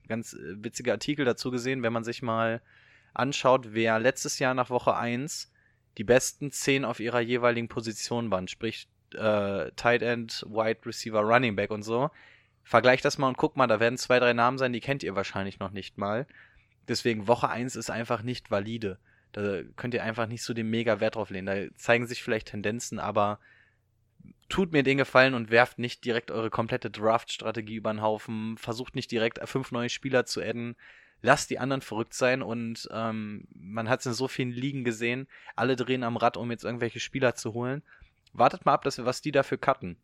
ganz witzige Artikel dazu gesehen, wenn man sich mal anschaut, wer letztes Jahr nach Woche 1 die besten 10 auf ihrer jeweiligen Position waren, sprich äh, Tight End, Wide Receiver, Running Back und so. Vergleicht das mal und guckt mal, da werden zwei, drei Namen sein, die kennt ihr wahrscheinlich noch nicht mal. Deswegen Woche 1 ist einfach nicht valide. Da könnt ihr einfach nicht so den Mega-Wert drauf lehnen. Da zeigen sich vielleicht Tendenzen, aber tut mir den Gefallen und werft nicht direkt eure komplette Draft-Strategie über den Haufen. Versucht nicht direkt fünf neue Spieler zu adden. Lasst die anderen verrückt sein und ähm, man hat es in so vielen Liegen gesehen, alle drehen am Rad, um jetzt irgendwelche Spieler zu holen. Wartet mal ab, dass wir, was die dafür cutten.